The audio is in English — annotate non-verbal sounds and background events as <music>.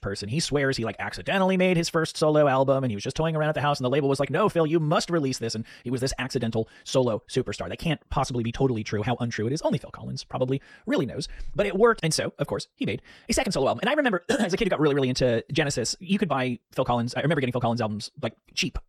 person. He swears he like accidentally made his first solo album and he was just toying around at the house and the label was like, "No, Phil, you must release this and he was this accidental solo superstar. That can't possibly be totally true. How untrue it is. Only Phil Collins probably really knows. But it worked and so, of course, he made a second solo album and i remember <clears throat> as a kid who got really really into genesis you could buy phil collins i remember getting phil collins albums like cheap